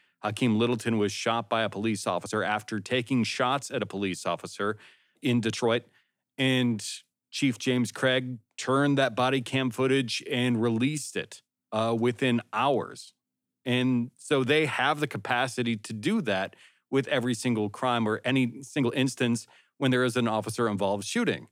Hakeem Littleton was shot by a police officer after taking shots at a police officer in Detroit. And Chief James Craig turned that body cam footage and released it uh, within hours. And so they have the capacity to do that with every single crime or any single instance when there is an officer involved shooting.